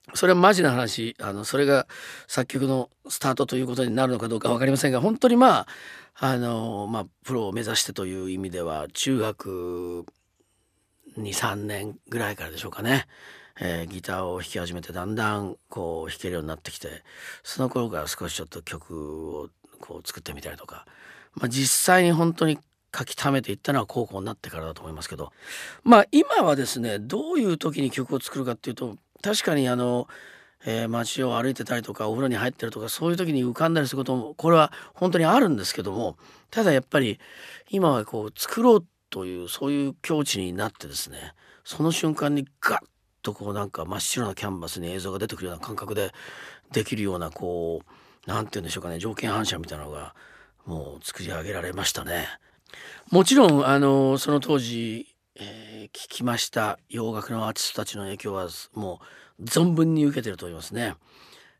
それはマジな話あのそれが作曲のスタートということになるのかどうか分かりませんが本当にまあ,あの、まあ、プロを目指してという意味では中学23年ぐらいからでしょうかね、えー、ギターを弾き始めてだんだんこう弾けるようになってきてその頃から少しちょっと曲をこう作ってみたりとか、まあ、実際に本当に書き溜めていったのは高校になってからだと思いますけど、まあ、今はですねどういう時に曲を作るかっていうと。確かにあの、えー、街を歩いてたりとかお風呂に入ってるとかそういう時に浮かんだりすることもこれは本当にあるんですけどもただやっぱり今はこう作ろうというそういう境地になってですねその瞬間にガッとこうなんか真っ白なキャンバスに映像が出てくるような感覚でできるようなこう何て言うんでしょうかね条件反射みたいなのがもう作り上げられましたね。もちろんあのその当時えー、聞きました洋楽のアーティストたちの影響はもう存分に受けてると思いますね